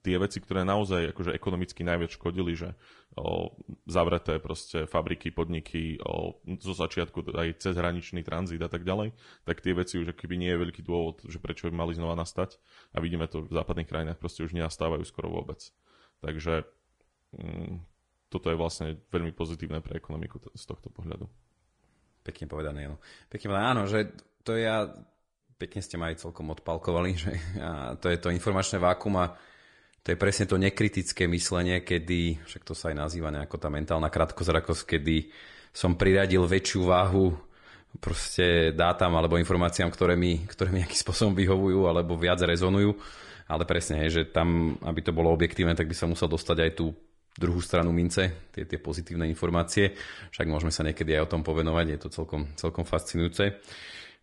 tie veci, ktoré naozaj akože ekonomicky najviac škodili, že o, zavreté proste fabriky, podniky, o, zo začiatku aj cezhraničný tranzit a tak ďalej, tak tie veci už keby nie je veľký dôvod, že prečo by mali znova nastať. A vidíme to že v západných krajinách, proste už nenastávajú skoro vôbec. Takže toto je vlastne veľmi pozitívne pre ekonomiku z tohto pohľadu. Pekne povedané, áno. Pekne áno, že to ja je pekne ste ma aj celkom odpalkovali, že a to je to informačné vákuum a to je presne to nekritické myslenie, kedy, však to sa aj nazýva nejaká tá mentálna krátkozrakosť, kedy som priradil väčšiu váhu proste dátam alebo informáciám, ktoré mi, mi nejakým spôsobom vyhovujú alebo viac rezonujú. Ale presne, že tam, aby to bolo objektívne, tak by som musel dostať aj tú druhú stranu mince, tie, tie pozitívne informácie. Však môžeme sa niekedy aj o tom povenovať, je to celkom, celkom fascinujúce.